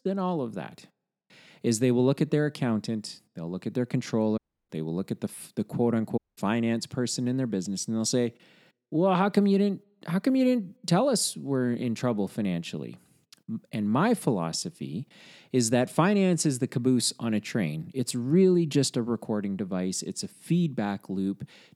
than all of that is they will look at their accountant they'll look at their controller they will look at the, the quote unquote finance person in their business and they'll say well how come you didn't how come you didn't tell us we're in trouble financially and my philosophy is that finance is the caboose on a train. It's really just a recording device, it's a feedback loop